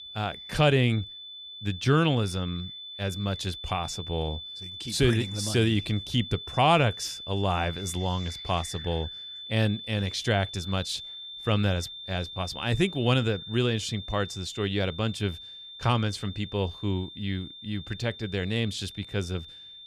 cutting the journalism as much as possible, so, you can keep so, th- the money. so that you can keep the products alive as long as possible. And, and extract as much from that as, as possible. I think one of the really interesting parts of the story, you had a bunch of comments from people who you you protected their names just because of